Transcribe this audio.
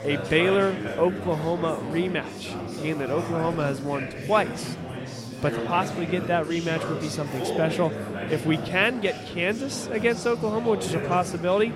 a Baylor Oklahoma rematch, a game that Oklahoma has won twice, but to possibly get that rematch would be something special. If we can get Kansas against Oklahoma, which is a possibility,